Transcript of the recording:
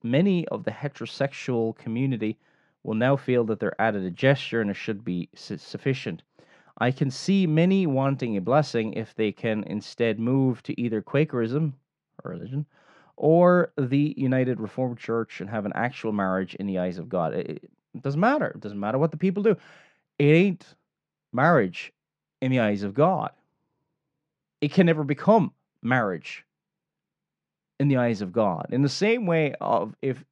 many of the heterosexual community will now feel that they're added a gesture and it should be sufficient. I can see many wanting a blessing if they can instead move to either Quakerism or religion. Or the United Reformed Church and have an actual marriage in the eyes of God. It doesn't matter. It doesn't matter what the people do. It ain't marriage in the eyes of God. It can never become marriage in the eyes of God. In the same way of if